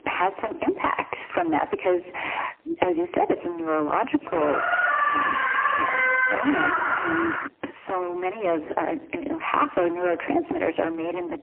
has some impact from that because as you said it's a neurological um, uh, Illness and so many of our you know, half our neurotransmitters are made in the